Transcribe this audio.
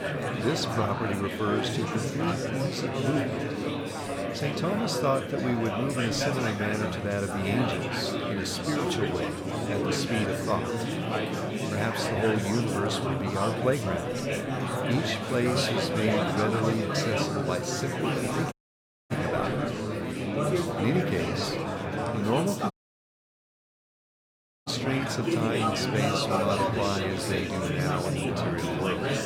This property refers to complete ease of movement. St. Thomas thought that we would move in a similar manner to that of the angels, in a spiritual way, at the speed of thought. Perhaps the whole universe will be our playground. Each place is made readily accessible by simply thinking about it. In any case, the normal constraints of time and space will not apply as they do now in the material world.